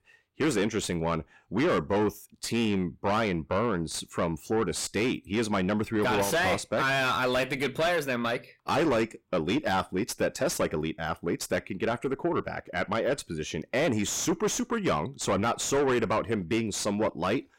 Here's an interesting one. We are both Team Brian Burns from Florida State. He is my number three Gotta overall say, prospect. I, uh, I like the good players there, Mike. I like elite athletes that test like elite athletes that can get after the quarterback at my Ed's position, and he's super super young, so I'm not so worried about him being somewhat light.